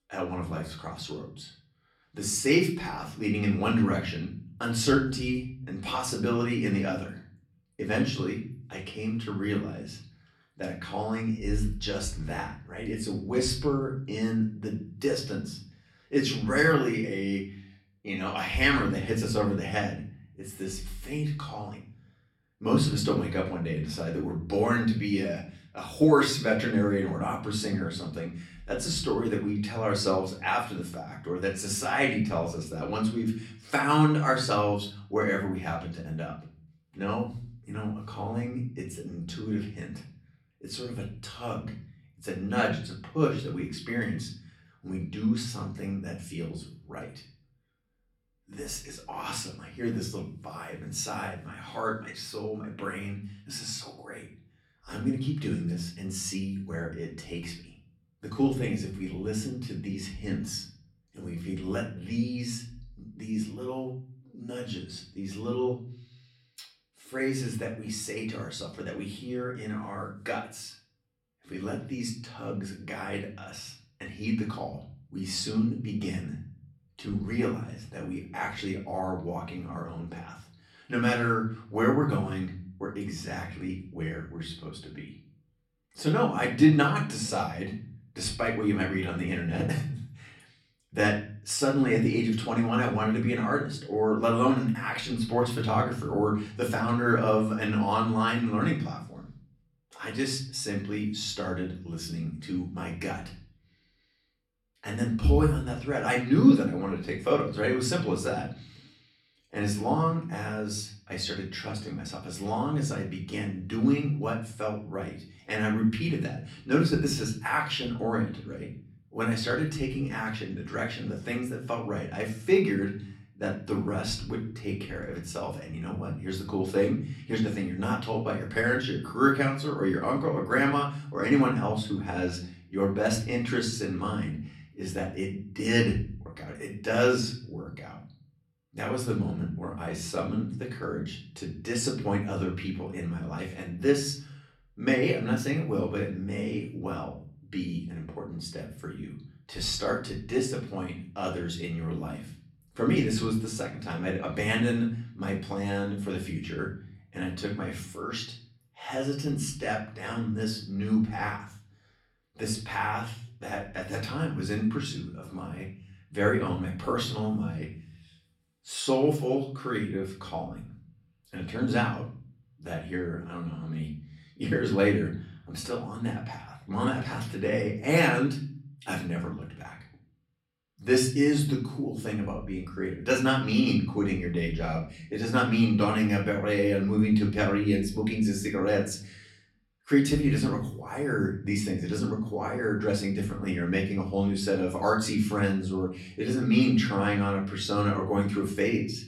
at one of life's crossroads the safe path leading in one direction uncertainty and possibility in the other eventually i came to realize that a calling is just that right it's a whisper in the distance it's rarely a you know a hammer that hits us over the head it's this faint calling most of us don't wake up one day and decide that we're born to be a, a horse veterinarian or an opera singer or something. That's a story that we tell ourselves after the fact, or that society tells us that once we've found ourselves wherever we happen to end up. No, you know, a calling, it's an intuitive hint. It's sort of a tug, it's a nudge, it's a push that we experience when we do something that feels right. This is awesome. I hear this little vibe inside my heart, my soul, my brain. This is so great. I'm gonna keep doing this and see where it takes me. The cool thing is, if we listen to these hints and we, if we let these these little nudges, these little phrases that we say to ourselves or that we hear in our guts, if we let these tugs guide us and heed the call, we soon begin. To realize that we actually are walking our own path. No matter where we're going, we're exactly where we're supposed to be. So, no, I did not decide, despite what you might read on the internet, that suddenly at the age of 21, I wanted to be an artist or let alone an action sports photographer or the founder of an online learning platform. I just simply started listening to my gut. And then pulling on that thread. I knew that I wanted to take photos, right? It was simple as that. And as long as I started trusting myself, as long as I began doing what felt right, and I repeated that. Notice that this is action-oriented, right? When I started taking action in the direction of the things that felt right, I figured that the rest would take care of itself. And you know what? Here's the cool thing. Here's the thing you're not told by your parents, your career counselor, or your uncle or grandma, or anyone else who has your best interests in mind. Is that it did work out. It does work out. That was the moment where I summoned the courage to disappoint other people in my life. And this may, I'm not saying it will, but it may well be an important step for you to start to disappoint others in your life. For me, this was the second time I'd abandoned my plan for the future and I took my first hesitant step down this new path. This path. That at that time was in pursuit of my very own, my personal, my soulful creative calling. And it turns out that here, I don't know how many years later, I'm still on that path. I'm on that path today, and I've never looked back. This is the cool thing about being creative. It does not mean quitting your day job, it does not mean donning a beret and moving to Paris and smoking the cigarettes. Creativity doesn't require these things. It doesn't require dressing differently or making a whole new set of artsy friends or it doesn't mean trying on a persona or going through a phase.